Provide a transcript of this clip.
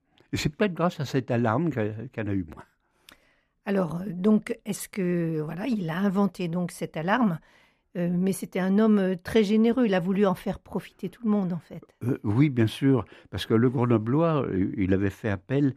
Et C'est peut-être grâce à cette alarme qu'il y en a eu moins. Alors donc est-ce que voilà il a inventé donc cette alarme euh, mais c'était un homme très généreux il a voulu en faire profiter tout le monde en fait euh, oui bien sûr parce que le Grenoblois euh, il avait fait appel